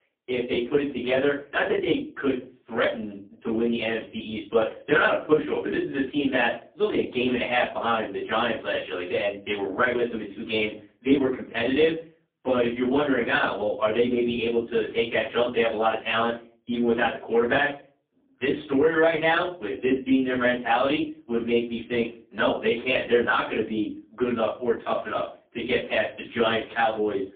If they put it together, not that they could threaten to win the NFC East, but they're not a pushover. This is a team that was only a game and a half behind the Giants last year. Like they, And they were right with them in two games. They were competitive. But if you're wondering, ah, well, are they maybe able to take that jump? They have a lot of talent, even without the quarterback. This story right now, with this being their mentality, would make me think no, they can't. They're not going to be good enough or tough enough to get past the Giants, Cowboys,